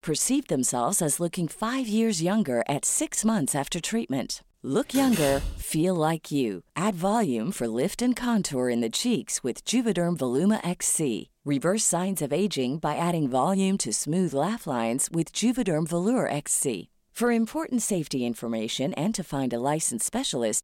perceived themselves as looking five years younger at six months after treatment. Look younger, feel like you. Add volume for lift and contour in the cheeks with Juvederm Voluma XC. Reverse signs of aging by adding volume to smooth laugh lines with Juvederm Volure XC. For important safety information and to find a licensed specialist,